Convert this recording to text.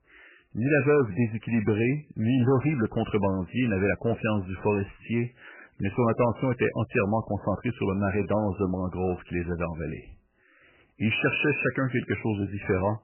Ni la veuve déséquilibrée, ni l'horrible contrebandier n'avaient la confiance du forestier, mais son attention était entièrement concentrée sur le marais dense de mangroves qui les avait envalés. Ils cherchaient chacun quelque chose de différent,